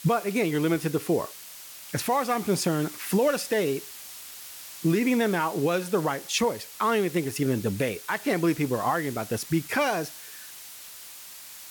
But again, you're limited to four. As far as I'm concerned, Florida State leaving them out was the right choice. I don't even think it's even a debate. I can't believe people are arguing about this because